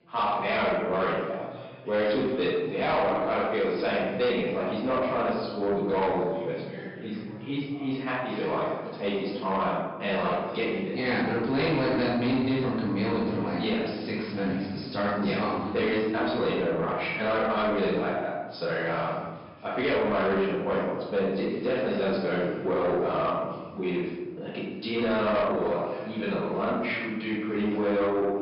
half an hour you're worried about. Whereas with the the hour, I kind of feel the same thing. It's like he's not trying to score the goal in the first minute. He's he's he's happy to like take his time and like get you there. Yeah, they're playing like that main theme from Chameleon for like yeah. six minutes to start the yeah. song. There is absolutely no rush, and I I really like that. So. um, I forget what my original point was, but it, d- it definitely does go well um, with like a dinner or like even a lunch would do pretty well.